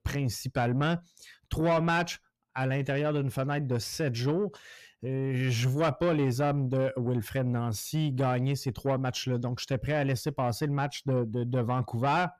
principalement. Trois matchs à l'intérieur d'une fenêtre de sept jours. Je vois pas les hommes de Wilfred Nancy gagner ces trois matchs-là. Donc, j'étais prêt à laisser passer le match de, de, de Vancouver.